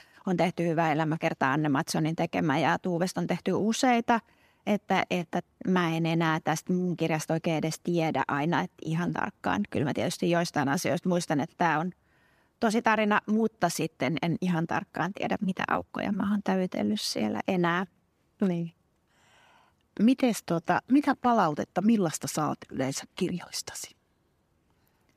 on tehty hyvää elämäkertaa Anne Matsonin tekemään ja tuuveston on tehty useita. Että, että Mä en enää tästä minun kirjasta oikein edes tiedä aina että ihan tarkkaan. Kyllä mä tietysti joistain asioista muistan, että tämä on tosi tarina, mutta sitten en ihan tarkkaan tiedä, mitä aukkoja mä oon täytellyt siellä enää. Niin. Mites tota, mitä palautetta, millaista saat yleensä kirjoistasi?